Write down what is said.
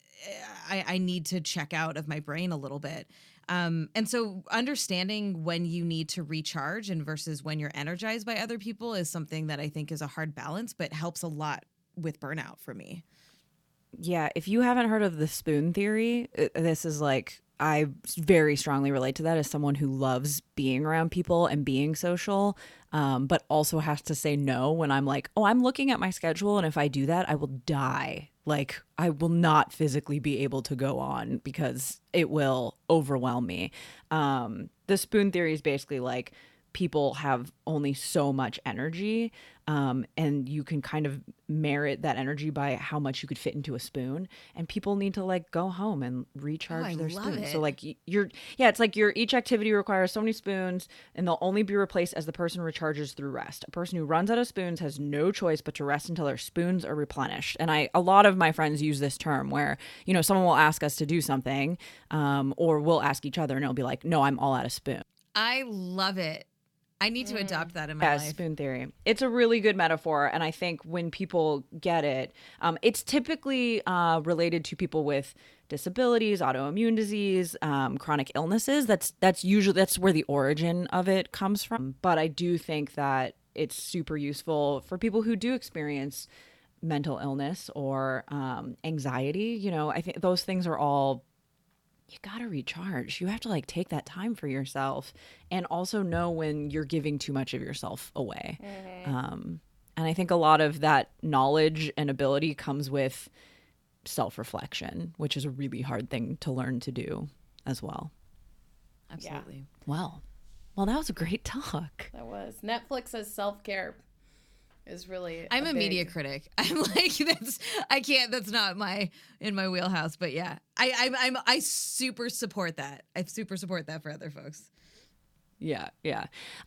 I, I need to check out of my brain a little bit. Um, and so, understanding when you need to recharge and versus when you're energized by other people is something that I think is a hard balance, but helps a lot with burnout for me. Yeah. If you haven't heard of the spoon theory, this is like, I very strongly relate to that as someone who loves being around people and being social, um, but also has to say no when I'm like, oh, I'm looking at my schedule. And if I do that, I will die. Like, I will not physically be able to go on because it will overwhelm me. Um, the spoon theory is basically like, people have only so much energy um, and you can kind of merit that energy by how much you could fit into a spoon and people need to like go home and recharge oh, their spoons so like you're yeah it's like your each activity requires so many spoons and they'll only be replaced as the person recharges through rest a person who runs out of spoons has no choice but to rest until their spoons are replenished and i a lot of my friends use this term where you know someone will ask us to do something um or we'll ask each other and it'll be like no i'm all out of spoon i love it I need to adopt that in my yeah, life. Spoon theory—it's a really good metaphor, and I think when people get it, um, it's typically uh, related to people with disabilities, autoimmune disease, um, chronic illnesses. That's that's usually that's where the origin of it comes from. But I do think that it's super useful for people who do experience mental illness or um, anxiety. You know, I think those things are all you gotta recharge you have to like take that time for yourself and also know when you're giving too much of yourself away hey. um, and i think a lot of that knowledge and ability comes with self-reflection which is a really hard thing to learn to do as well absolutely yeah. well well that was a great talk that was netflix says self-care is really, I'm a, a big... media critic. I'm like, that's, I can't, that's not my, in my wheelhouse. But yeah, I, I, I super support that. I super support that for other folks. Yeah. Yeah.